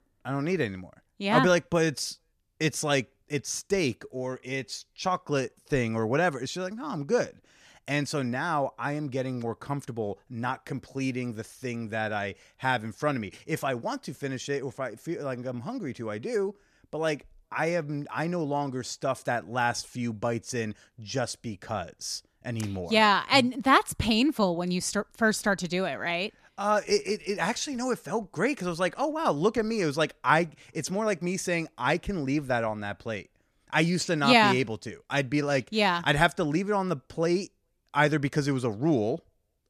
I don't need anymore." Yeah. I'll be like, "But it's." It's like it's steak or it's chocolate thing or whatever. It's just like, no I'm good. And so now I am getting more comfortable not completing the thing that I have in front of me. If I want to finish it or if I feel like I'm hungry to, I do. But like I am, I no longer stuff that last few bites in just because anymore. Yeah. And that's painful when you first start to do it, right? Uh, it, it it actually no, it felt great because I was like, oh wow, look at me. It was like I, it's more like me saying I can leave that on that plate. I used to not yeah. be able to. I'd be like, yeah, I'd have to leave it on the plate either because it was a rule,